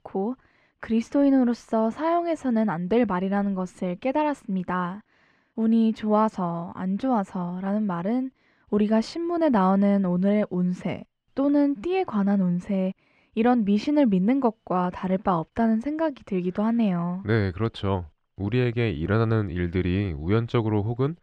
그리스도인으로서 사용해서는 안될 말이라는 것을 깨달았습니다. 운이 좋아서, 안 좋아서라는 말은 우리가 신문에 나오는 오늘의 운세 또는 띠에 관한 운세, 이런 미신을 믿는 것과 다를 바 없다는 생각이 들기도 하네요. 네, 그렇죠. 우리에게 일어나는 일들이 우연적으로 혹은